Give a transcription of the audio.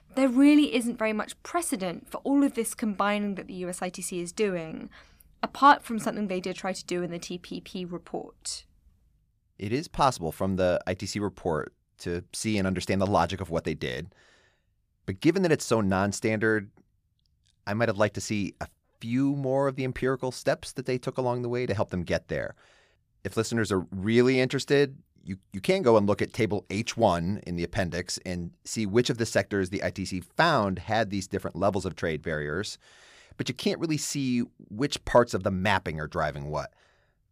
there really isn't very much precedent for all of this combining that the USITC is doing apart from something they did try to do in the TPP report. It is possible from the ITC report to see and understand the logic of what they did. But given that it's so non-standard, I might have liked to see a few more of the empirical steps that they took along the way to help them get there. If listeners are really interested, you, you can go and look at table H1 in the appendix and see which of the sectors the ITC found had these different levels of trade barriers, but you can't really see which parts of the mapping are driving what.